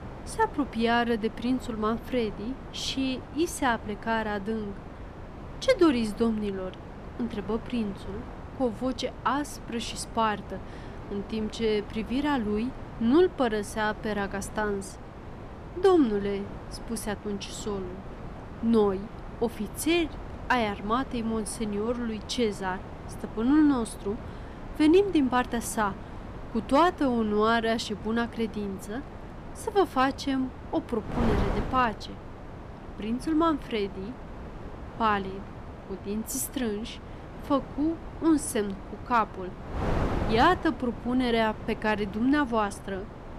se apropiară de prințul Manfredi și îi se aplecară adânc. Ce doriți, domnilor?" întrebă prințul cu o voce aspră și spartă, în timp ce privirea lui nu-l părăsea pe Ragastans. Domnule," spuse atunci solul, noi, ofițeri ai armatei monseniorului Cezar, stăpânul nostru, venim din partea sa cu toată onoarea și buna credință să vă facem o propunere de pace." Prințul Manfredi palid, cu dinții strânși, făcu un semn cu capul. Iată propunerea pe care dumneavoastră,